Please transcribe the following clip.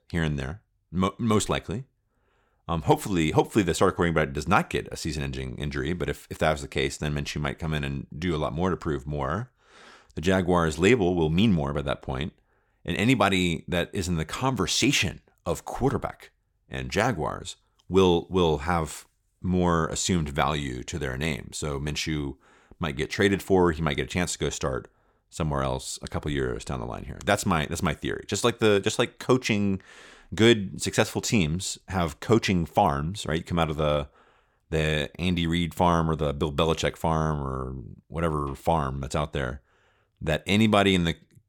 here and there, mo- most likely. Um, hopefully, hopefully the starter quarterback does not get a season-ending injury. But if, if that was the case, then Minshew might come in and do a lot more to prove more. The Jaguars' label will mean more by that point, and anybody that is in the conversation of quarterback and Jaguars will will have more assumed value to their name. So Minshew might get traded for. He might get a chance to go start somewhere else a couple years down the line. Here, that's my that's my theory. Just like the just like coaching. Good successful teams have coaching farms, right? come out of the the Andy Reid farm or the Bill Belichick farm or whatever farm that's out there. That anybody in the